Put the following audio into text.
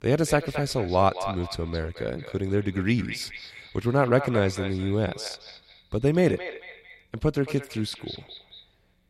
They had to sacrifice a lot to move to America, including their degrees, which were not recognized in the US, but they made it and put their kids through school.